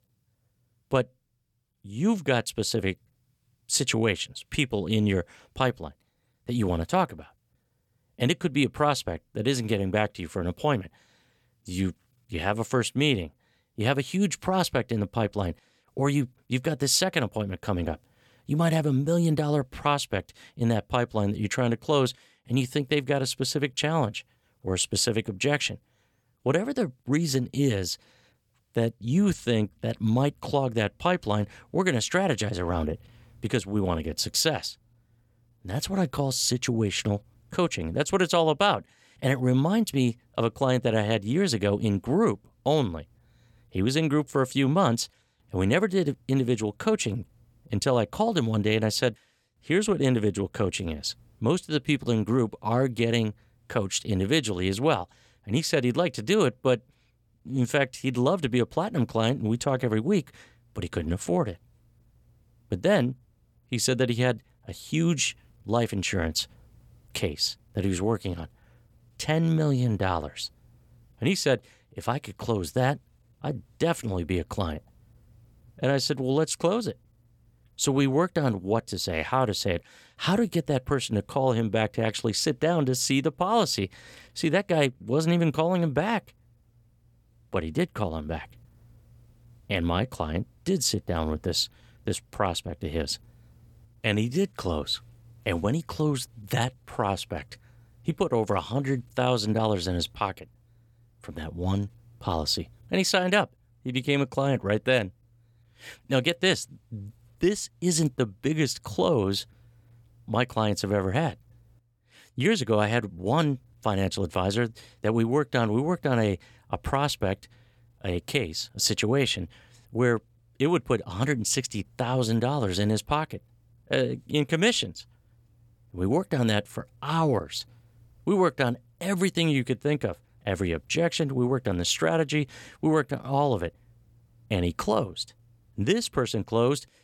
but you've got specific situations, people in your pipeline that you want to talk about. And it could be a prospect that isn't getting back to you for an appointment. You, you have a first meeting, you have a huge prospect in the pipeline, or you, you've got this second appointment coming up. You might have a million dollar prospect in that pipeline that you're trying to close, and you think they've got a specific challenge or a specific objection. Whatever the reason is that you think that might clog that pipeline, we're going to strategize around it because we want to get success. And that's what I call situational coaching, and that's what it's all about. And it reminds me of a client that I had years ago in group only. He was in group for a few months and we never did individual coaching until I called him one day and I said, Here's what individual coaching is. Most of the people in group are getting coached individually as well. And he said he'd like to do it, but in fact, he'd love to be a platinum client and we talk every week, but he couldn't afford it. But then he said that he had a huge life insurance case that he was working on. 10 million dollars. And he said, if I could close that, I'd definitely be a client. And I said, well, let's close it. So we worked on what to say, how to say it, how to get that person to call him back to actually sit down to see the policy. See, that guy wasn't even calling him back. But he did call him back. And my client did sit down with this this prospect of his. And he did close. And when he closed that prospect, he put over $100,000 in his pocket from that one policy. And he signed up. He became a client right then. Now, get this this isn't the biggest close my clients have ever had. Years ago, I had one financial advisor that we worked on. We worked on a, a prospect, a case, a situation where it would put $160,000 in his pocket uh, in commissions. We worked on that for hours. We worked on everything you could think of. Every objection, we worked on the strategy, we worked on all of it and he closed. This person closed.